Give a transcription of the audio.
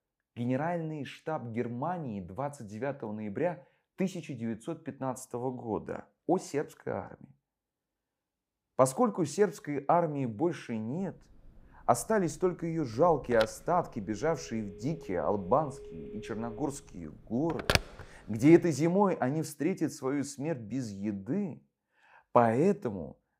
Генеральный штаб Германии 29 ноября 1915 года о сербской армии. Поскольку сербской армии больше нет, остались только ее жалкие остатки, бежавшие в дикие албанские и черногорские горы, где этой зимой они встретят свою смерть без еды, поэтому